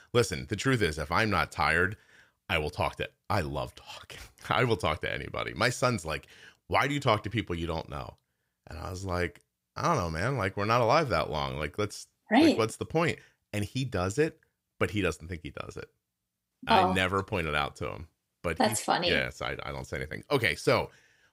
Listen, the truth is, if I'm not tired, I will talk to I love talking. I will talk to anybody. My son's like, Why do you talk to people you don't know? And I was like, I don't know, man. Like, we're not alive that long. Like, let's, right. like, what's the point? And he does it, but he doesn't think he does it. Oh, I never pointed out to him. But that's he's, funny. Yes, yeah, so I, I don't say anything. Okay. So,